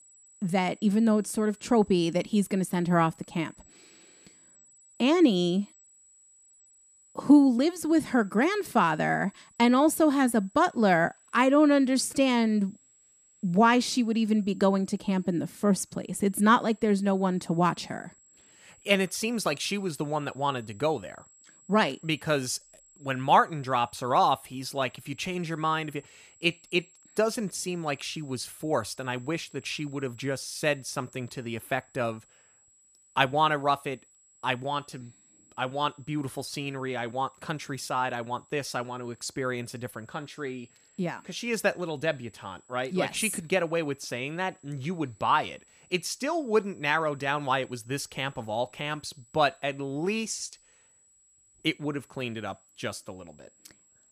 that even though it's sort of tropey that he's going to send her off the camp annie who lives with her grandfather and also has a butler i don't understand why she would even be going to camp in the first place it's not like there's no one to watch her and it seems like she was the one that wanted to go there right because when martin drops her off he's like if you change your mind if you it it doesn't seem like she was forced and i wish that she would have just said something to the effect of i want to rough it i want to i want beautiful scenery i want countryside i want this i want to experience a different country yeah because she is that little debutante right yes. like she could get away with saying that and you would buy it it still wouldn't narrow down why it was this camp of all camps but at least it would have cleaned it up just a little bit